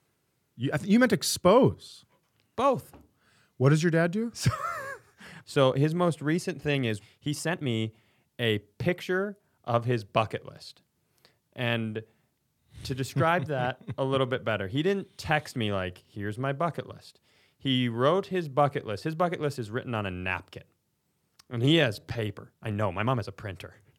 You, I th- you meant expose. Both. What does your dad do? so his most recent thing is he sent me a picture of his bucket list and to describe that a little bit better he didn't text me like here's my bucket list he wrote his bucket list his bucket list is written on a napkin and he has paper i know my mom has a printer